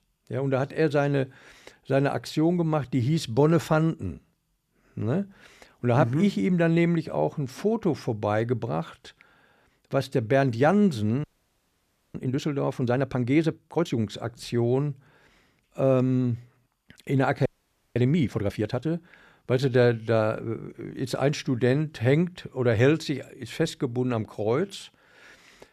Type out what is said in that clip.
Ja, und da hat er seine, seine Aktion gemacht, die hieß Bonnefanten. Ne? Und da habe mhm. ich ihm dann nämlich auch ein Foto vorbeigebracht, was der Bernd Jansen in Düsseldorf von seiner Pangese-Kreuzigungsaktion ähm, in der Akademie fotografiert hatte. Weißt du, da, da ist ein Student, hängt oder hält sich, ist festgebunden am Kreuz,